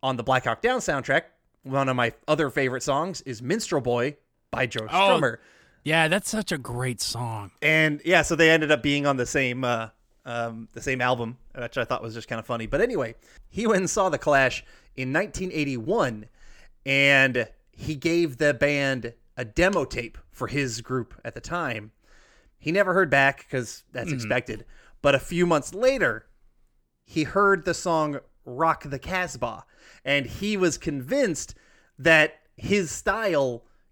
on the Black Hawk Down soundtrack. One of my other favorite songs is "Minstrel Boy" by Joe oh, Strummer. Yeah, that's such a great song. And yeah, so they ended up being on the same uh, um, the same album, which I thought was just kind of funny. But anyway, he went and saw the Clash in 1981, and he gave the band a demo tape for his group at the time. He never heard back because that's mm-hmm. expected. But a few months later, he heard the song rock the casbah and he was convinced that his style